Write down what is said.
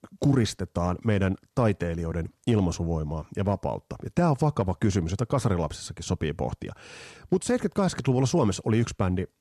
kuristetaan meidän taiteilijoiden ilmaisuvoimaa ja vapautta. Ja tämä on vakava kysymys, jota kasarilapsissakin sopii pohtia. Mutta 70- 80-luvulla Suomessa oli yksi bändi,